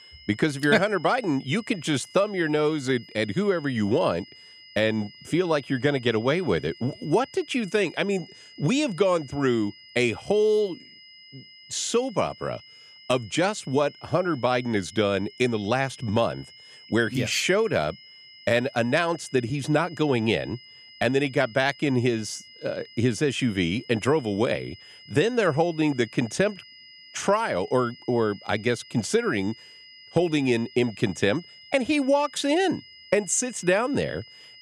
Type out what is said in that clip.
because if you're Hunter Biden, you can just thumb your nose at, at whoever you want and feel like you're going to get away with it. W- what did you think? I mean, we have gone through a whole. Soap opera of just what Hunter Biden has done in the last month, where he yeah. showed up and announced that he's not going in. And then he got back in his uh, his SUV and drove away. Then they're holding the contempt trial, or, or I guess considering holding in, in contempt. And he walks in and sits down there